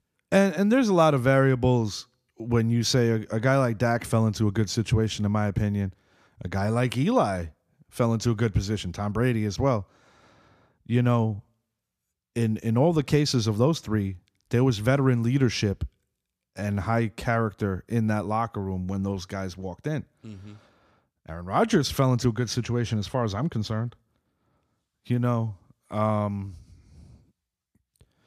and, and there's a lot of variables when you say a, a guy like dak fell into a good situation in my opinion a guy like Eli fell into a good position, Tom Brady as well. You know, in, in all the cases of those three, there was veteran leadership and high character in that locker room when those guys walked in. Mm-hmm. Aaron Rodgers fell into a good situation as far as I'm concerned. You know. Um,